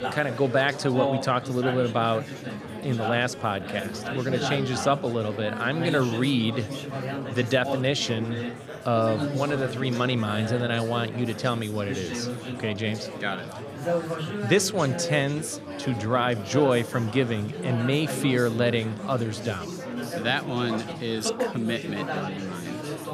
kind of go back to what we talked a little bit about. In the last podcast, we're going to change this up a little bit. I'm going to read the definition of one of the three money minds, and then I want you to tell me what it is. Okay, James? Got it. This one tends to drive joy from giving and may fear letting others down. That one is commitment money mind.